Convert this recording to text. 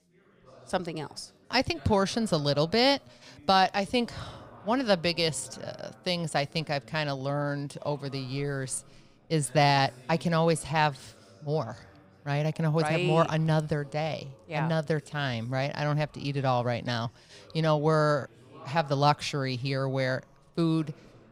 something else? I think portions a little bit, but I think one of the biggest uh, things I think I've kind of learned over the years is that I can always have more, right? I can always have more another day, another time, right? I don't have to eat it all right now. You know, we're have the luxury here where food.